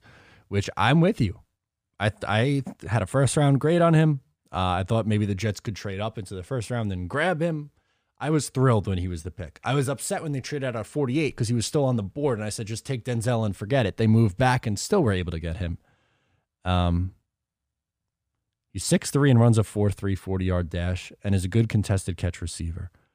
Which I'm with you. I I had a first round grade on him. Uh, I thought maybe the Jets could trade up into the first round and grab him. I was thrilled when he was the pick. I was upset when they traded out a 48 because he was still on the board. And I said, just take Denzel and forget it. They moved back and still were able to get him. Um. He's 6'3 and runs a 4'3, 40 yard dash and is a good contested catch receiver.